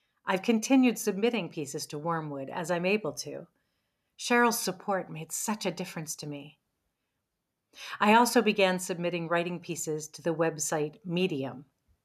I've continued submitting pieces to Wormwood as I'm able to. Cheryl's support made such a difference to me. I also began submitting writing pieces to the website Medium.